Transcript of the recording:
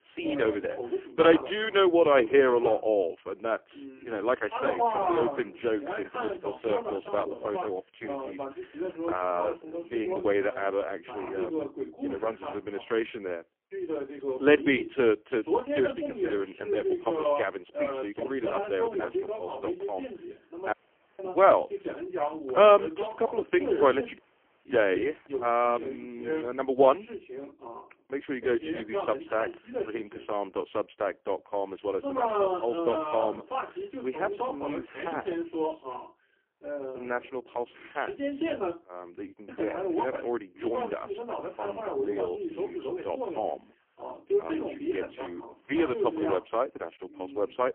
scene over there, but I do know what I hear a lot of, and that's you know, like I say, some of the open jokes in political circles about the photo opportunities uh, being the way that Abba actually um, you know runs his administration there. Led me to to seriously consider and, and therefore publish Gavin's piece, so you can read it up there at the dot com well. Um, just a couple of things before I let you today. Um, number one. Make sure you go to the Substack RaheemKassam.substack.com as well as the NationalPulse.com. We have some new hats, some National Pulse hats um, that you can get if you haven't already joined us at FundRealNews.com, uh, which you can get to via the top of the website, the National Pulse